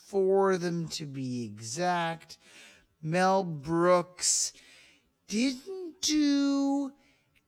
for them to be exact. Mel Brooks didn't do